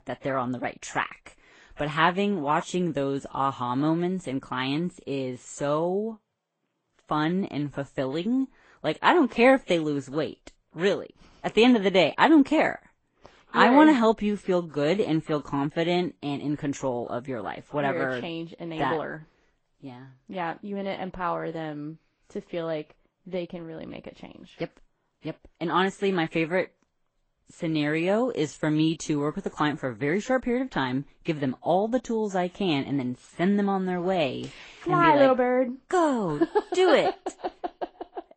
that they're on the right track. But having watching those aha moments in clients is so fun and fulfilling. Like, I don't care if they lose weight, really. At the end of the day, I don't care. Either. I want to help you feel good and feel confident and in control of your life. Whatever You're a change enabler, that, yeah, yeah. You want to empower them to feel like they can really make a change. Yep, yep. And honestly, my favorite scenario is for me to work with a client for a very short period of time, give them all the tools I can, and then send them on their way. Fly, little like, bird, go, do it.